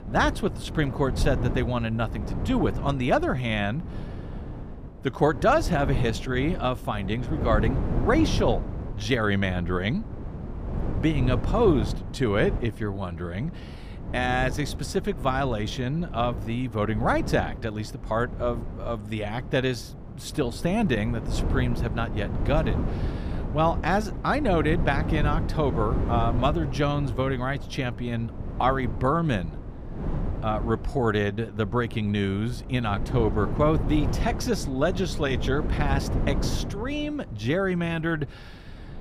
that's what the supreme court said that they wanted nothing to do with on the other hand the court does have a history of findings regarding racial gerrymandering being opposed to it if you're wondering as a specific violation of the Voting Rights Act, at least the part of, of the act that is still standing that the Supremes have not yet gutted. Well, as I noted back in October, uh, Mother Jones voting rights champion Ari Berman uh, reported the breaking news in October. Quote, the Texas legislature passed extreme gerrymandered